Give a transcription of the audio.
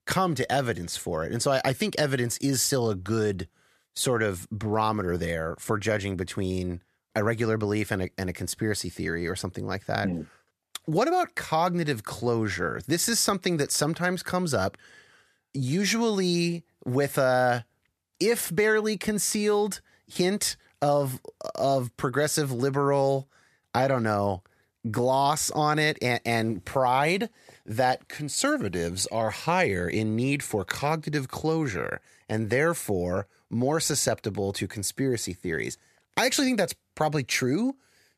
come to evidence for it, and so I, I think evidence is still a good sort of barometer there for judging between a regular belief and a, and a conspiracy theory or something like that. Mm. What about cognitive closure? This is something that sometimes comes up, usually with a if barely concealed hint of of progressive liberal. I don't know. Gloss on it and, and pride that conservatives are higher in need for cognitive closure and therefore more susceptible to conspiracy theories. I actually think that's probably true